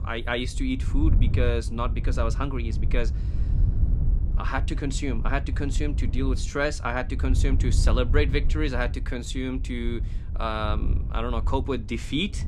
I, I I used to eat food because not because I was hungry, is because I had to consume. I had to consume to deal with stress. I had to consume to celebrate victories. I had to consume to um, I don't know cope with defeat.